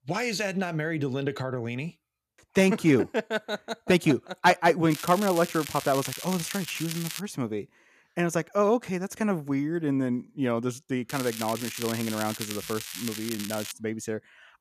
Why is Ed not married to Linda Cardellini? Thank you. Thank you. I I when Carmen Electra popped out, I was like, oh, that's right, she was in the first movie. And I was like, oh, okay, that's kind of weird. And then, you know, there's the kind of acknowledgement she's only hanging around because of the first movie and now she's a babysitter.